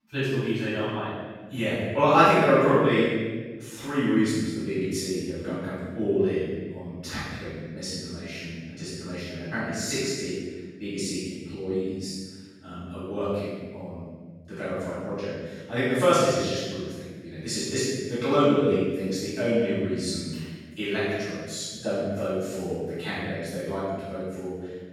political views they don't like. Yeah. Well, I think there are probably three reasons the BBC have gone kind of all in on tackling misinformation and disinformation. I mean, apparently sixty BBC employees um, are working on the Verify project. I think the first is it's just groupthink. You know, this is this is the global elite thinks the only reason electorates don't vote for the candidates they'd like them to vote for,